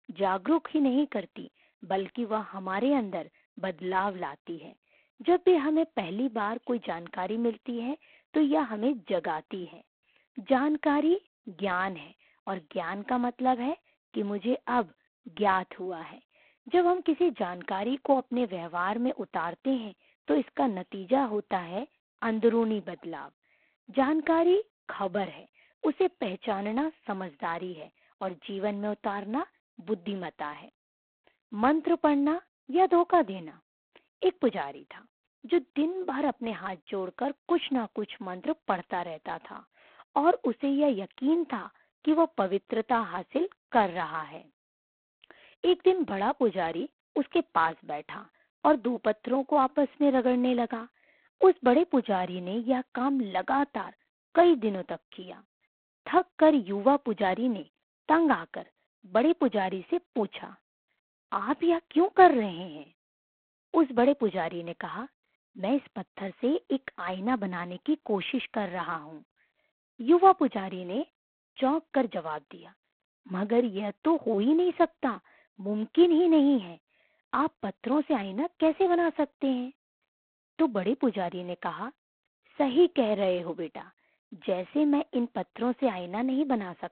जागरूक ही नहीं करती बल्कि वह हमारे अंदर बदलाव लाती है जब भी हमें पहली बार कोई जानकारी मिलती है तो यह हमें जगाती है जानकारी ज्ञान है और ज्ञान का मतलब है कि मुझे अब ज्ञात हुआ है जब हम किसी जानकारी को अपने व्यवहार में उतारते हैं तो इसका नतीजा होता है अंदरूनी बदलाव जानकारी खबर है उसे पहचानना समझदारी है और जीवन में उतारना बुद्धिमता है मंत्र पढ़ना या धोखा देना एक पुजारी था जो दिन भर अपने हाथ जोड़कर कुछ ना कुछ मंत्र पढ़ता रहता था और उसे यह यकीन था कि वह पवित्रता हासिल कर रहा है एक दिन बड़ा पुजारी उसके पास बैठा और दो पत्रों को आपस में रगड़ने लगा उस बड़े पुजारी ने यह काम लगातार कई दिनों तक किया थक कर युवा पुजारी ने तंग आकर बड़े पुजारी से पूछा आप यह क्यों कर रहे हैं उस बड़े पुजारी ने कहा मैं इस पत्थर से एक आईना बनाने की कोशिश कर रहा हूं युवा पुजारी ने चौंक कर जवाब दिया मगर यह तो हो ही नहीं सकता मुमकिन ही नहीं है आप पत्थरों से आईना कैसे बना सकते हैं तो बड़े पुजारी ने कहा सही कह रहे हो बेटा जैसे मैं इन पत्रों से आईना नहीं बना